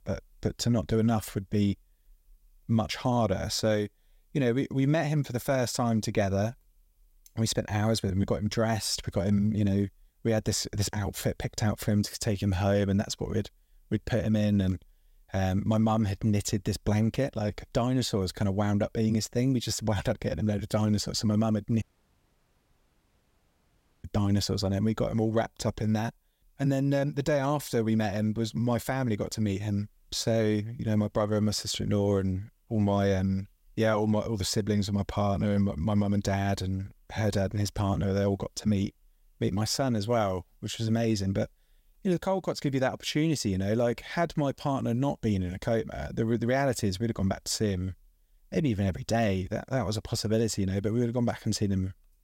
but but to not do enough would be much harder so you know we, we met him for the first time together and we spent hours with him we got him dressed we got him you know we had this this outfit picked out for him to take him home and that's what we'd we'd put him in and um, my mum had knitted this blanket, like dinosaurs. Kind of wound up being his thing. We just wound up getting a load of dinosaurs. So my mum had knitted with dinosaurs on it. and We got him all wrapped up in that. And then um, the day after we met him was my family got to meet him. So you know my brother and my sister-in-law and all my um yeah all my all the siblings and my partner and my mum and dad and her dad and his partner. They all got to meet meet my son as well, which was amazing. But you know, the cold cuts give you that opportunity, you know, like had my partner not been in a coma, the, the reality is we'd have gone back to see him maybe even every day. That, that was a possibility, you know, but we would have gone back and seen him